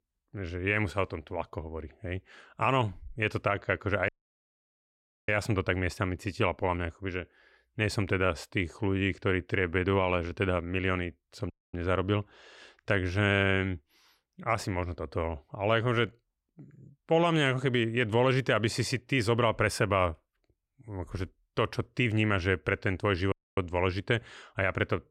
že jemu sa o tom tu ľahko hovorí. Hej. Áno, je to tak, akože aj ja som to tak miestami cítil a poľa mňa, akoby, že nie som teda z tých ľudí, ktorí trie vedú, ale že teda milióny som nezarobil. Takže asi možno toto. Ale akože podľa mňa ako keby je dôležité, aby si si ty zobral pre seba akože to, čo ty vnímaš, že je pre ten tvoj život dôležité a ja preto